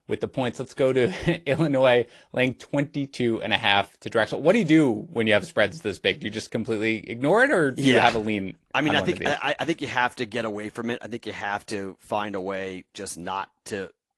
with the points. Let's go to Illinois, laying 22.5 to Drexel. What do you do when you have spreads this big? Do you just completely ignore it, or do yeah. you have a lean? I mean, I think I, I think you have to get away from it. I think you have to find a way just not to—